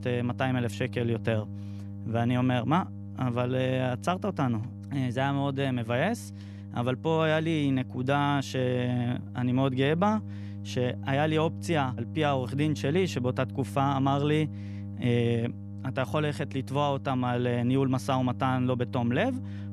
200 אלף שקל יותר. ואני אומר, מה? אבל עצרת אותנו. זה היה מאוד מבאס, אבל פה היה לי נקודה שאני מאוד גאה בה, שהיה לי אופציה על פי העורך דין שלי, שבאותה תקופה אמר לי, אתה יכול ללכת לתבוע אותם על ניהול משא ומתן לא בתום לב,